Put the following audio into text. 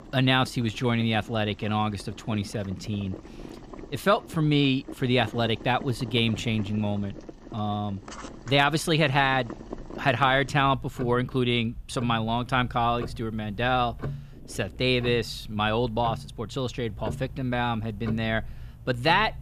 announced he was joining the Athletic in August of 2017, it felt for me, for the Athletic, that was a game changing moment. Um, they obviously had had, had hired talent before, including some of my longtime colleagues, Stuart Mandel, Seth Davis, my old boss at Sports Illustrated, Paul Fichtenbaum had been there. But that,